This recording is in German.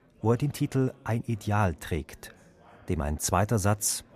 wo er den Titel Ein Ideal trägt, dem ein zweiter Satz